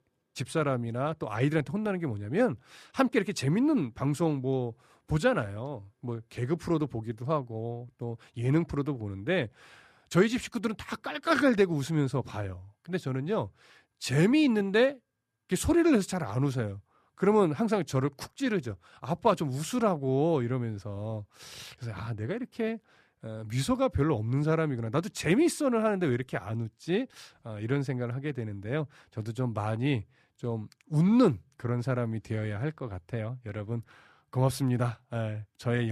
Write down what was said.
집사람이나 또 아이들한테 혼나는 게 뭐냐면, 함께 이렇게 재밌는 방송 뭐, 보잖아요. 뭐, 개그 프로도 보기도 하고, 또 예능 프로도 보는데, 저희 집 식구들은 다 깔깔깔 대고 웃으면서 봐요. 근데 저는요, 재미있는데, 이렇게 소리를 해서잘안 웃어요. 그러면 항상 저를 쿡 찌르죠. 아빠 좀 웃으라고, 이러면서. 그래서, 아, 내가 이렇게. 미소가 별로 없는 사람이구나. 나도 재미있어는 하는데 왜 이렇게 안 웃지? 이런 생각을 하게 되는데요. 저도 좀 많이 좀 웃는 그런 사람이 되어야 할것 같아요. 여러분, 고맙습니다. 저의